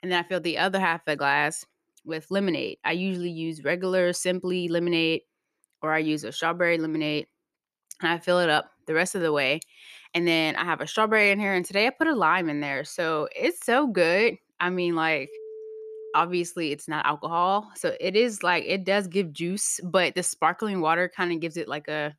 and then I filled the other half of the glass with lemonade I usually use regular simply lemonade or I use a strawberry lemonade And I fill it up the rest of the way and then I have a strawberry in here and today I put a lime in there so it's so good, I mean like Obviously it's not alcohol. So it is like it does give juice, but the sparkling water kind of gives it like a I